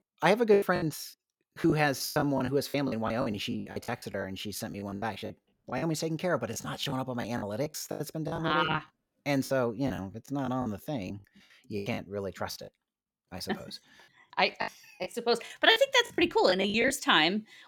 I have a good friend who has someone who has family in Wyoming. She, I texted her, and she sent me one back. She's like, "Wyoming's taken care of," but it's not showing up on my analytics that it's been downloaded. Ah. And so, you know, if it's not on the thing, you can't really trust it. I suppose. I I suppose, but I think that's pretty cool. In a year's time,